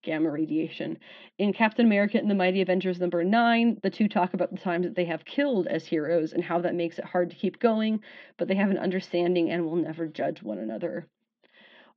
Gamma radiation. In Captain America and the Mighty Avengers number nine, the two talk about the times that they have killed as heroes and how that makes it hard to keep going, but they have an understanding and will never judge one another.